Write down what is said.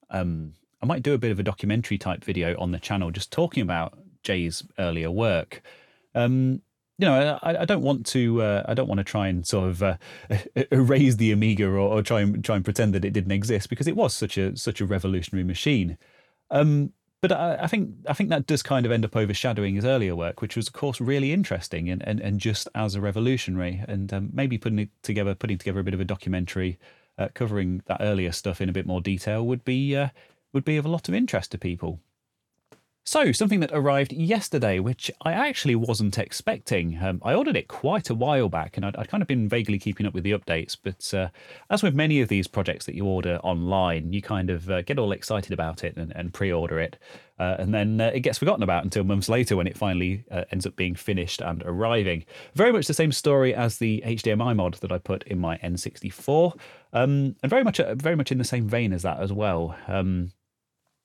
I might do a bit of a documentary type video on the channel, just talking about Jay's earlier work. Um, you know, I, I don't want to uh, I don't want to try and sort of uh, erase the Amiga or, or try and try and pretend that it didn't exist because it was such a such a revolutionary machine. Um, but I, I think I think that does kind of end up overshadowing his earlier work, which was of course really interesting and, and, and just as a revolutionary. And um, maybe putting it together putting together a bit of a documentary uh, covering that earlier stuff in a bit more detail would be uh, would be of a lot of interest to people. So something that arrived yesterday, which I actually wasn't expecting. Um, I ordered it quite a while back, and I'd, I'd kind of been vaguely keeping up with the updates. But uh, as with many of these projects that you order online, you kind of uh, get all excited about it and, and pre-order it, uh, and then uh, it gets forgotten about until months later when it finally uh, ends up being finished and arriving. Very much the same story as the HDMI mod that I put in my N sixty four, and very much, very much in the same vein as that as well. Um,